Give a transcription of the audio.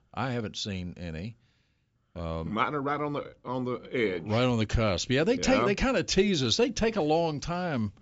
I haven't seen any. Um, Mine are right on the on the edge, right on the cusp. Yeah, they yeah. take they kind of tease us. They take a long time.